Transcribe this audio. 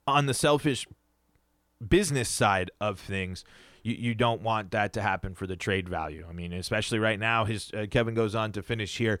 on the selfish business side of things you, you don't want that to happen for the trade value i mean especially right now his uh, kevin goes on to finish here